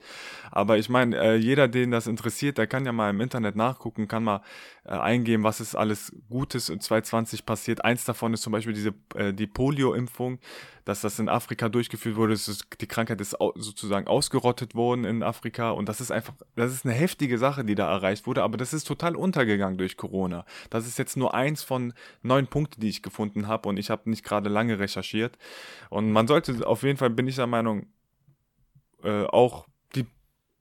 Aber ich meine, äh, jeder, den das interessiert, der kann ja mal im Internet nachgucken, kann mal äh, eingeben, was ist alles Gutes in 2020 passiert. Eins davon ist zum Beispiel diese, äh, die Polio-Impfung dass das in Afrika durchgeführt wurde, die Krankheit ist sozusagen ausgerottet worden in Afrika. Und das ist einfach, das ist eine heftige Sache, die da erreicht wurde. Aber das ist total untergegangen durch Corona. Das ist jetzt nur eins von neun Punkten, die ich gefunden habe. Und ich habe nicht gerade lange recherchiert. Und man sollte auf jeden Fall, bin ich der Meinung, äh, auch die